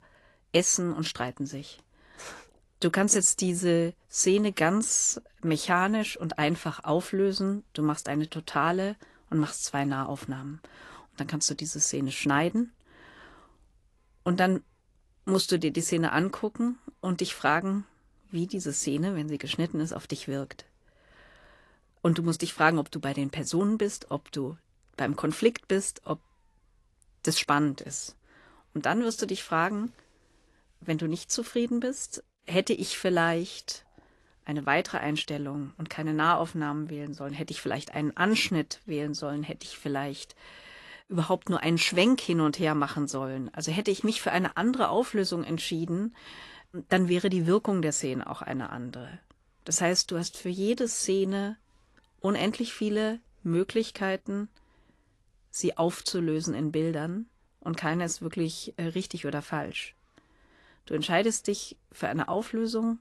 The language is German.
Essen und streiten sich. Du kannst jetzt diese Szene ganz mechanisch und einfach auflösen. Du machst eine totale und machst zwei Nahaufnahmen. Und dann kannst du diese Szene schneiden. Und dann musst du dir die Szene angucken und dich fragen, wie diese Szene, wenn sie geschnitten ist, auf dich wirkt. Und du musst dich fragen, ob du bei den Personen bist, ob du beim Konflikt bist, ob das spannend ist. Und dann wirst du dich fragen, wenn du nicht zufrieden bist, hätte ich vielleicht eine weitere Einstellung und keine Nahaufnahmen wählen sollen, hätte ich vielleicht einen Anschnitt wählen sollen, hätte ich vielleicht überhaupt nur einen Schwenk hin und her machen sollen, also hätte ich mich für eine andere Auflösung entschieden, dann wäre die Wirkung der Szene auch eine andere. Das heißt, du hast für jede Szene unendlich viele Möglichkeiten, sie aufzulösen in Bildern und keiner ist wirklich richtig oder falsch. Du entscheidest dich für eine Auflösung